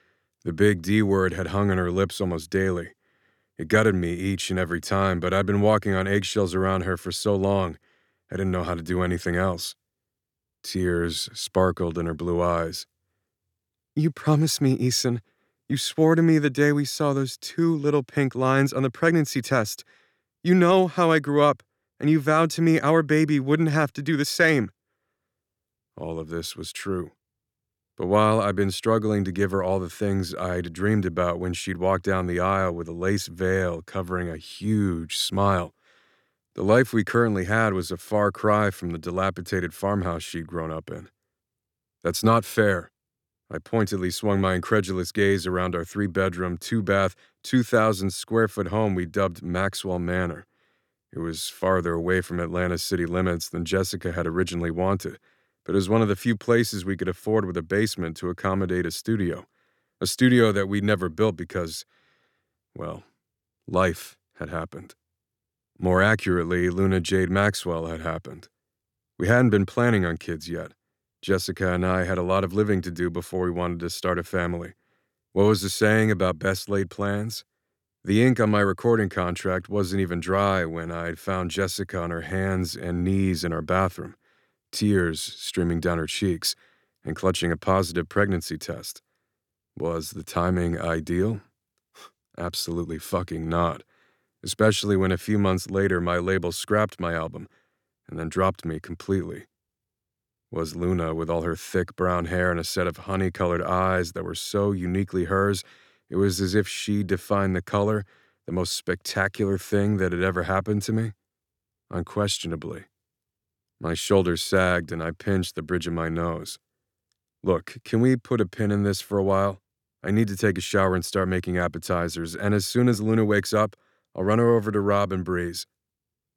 the big D word had hung on her lips almost daily. It gutted me each and every time, but I'd been walking on eggshells around her for so long, I didn't know how to do anything else. Tears sparkled in her blue eyes. You promised me, Eason. You swore to me the day we saw those two little pink lines on the pregnancy test. You know how I grew up, and you vowed to me our baby wouldn't have to do the same. All of this was true. But while I'd been struggling to give her all the things I'd dreamed about when she'd walked down the aisle with a lace veil covering a huge smile, the life we currently had was a far cry from the dilapidated farmhouse she'd grown up in. That's not fair. I pointedly swung my incredulous gaze around our three bedroom, two bath, 2,000 square foot home we dubbed Maxwell Manor. It was farther away from Atlanta's city limits than Jessica had originally wanted, but it was one of the few places we could afford with a basement to accommodate a studio. A studio that we'd never built because, well, life had happened. More accurately, Luna Jade Maxwell had happened. We hadn't been planning on kids yet. Jessica and I had a lot of living to do before we wanted to start a family. What was the saying about best laid plans? The ink on my recording contract wasn't even dry when I'd found Jessica on her hands and knees in our bathroom, tears streaming down her cheeks, and clutching a positive pregnancy test. Was the timing ideal? Absolutely fucking not especially when a few months later my label scrapped my album and then dropped me completely was luna with all her thick brown hair and a set of honey-colored eyes that were so uniquely hers it was as if she defined the color the most spectacular thing that had ever happened to me unquestionably my shoulders sagged and i pinched the bridge of my nose look can we put a pin in this for a while i need to take a shower and start making appetizers and as soon as luna wakes up I'll run her over to Rob and Bree's.